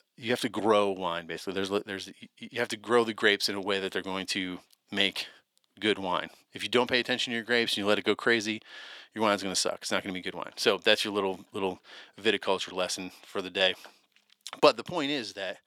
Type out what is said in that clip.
you have to grow wine basically. There's there's you have to grow the grapes in a way that they're going to make good wine. If you don't pay attention to your grapes and you let it go crazy, your wine's going to suck. It's not going to be good wine. So that's your little little viticulture lesson for the day. But the point is that